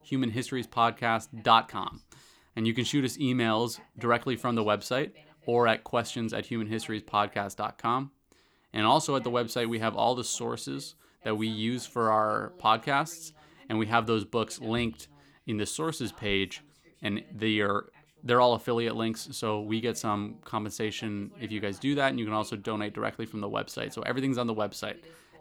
humanhistoriespodcast.com. And you can shoot us emails directly from the website or at questions at humanhistoriespodcast.com. And also at the website, we have all the sources that we use for our podcasts and we have those books linked in the sources page and they are they're all affiliate links so we get some compensation if you guys do that and you can also donate directly from the website so everything's on the website